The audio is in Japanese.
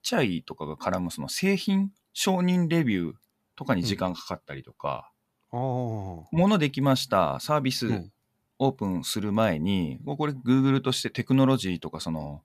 チャーとかが絡むその製品承認レビューとかに時間かかったりとか「ものきました」サービスオープンする前に、うん、もうこれ Google としてテクノロジーとかその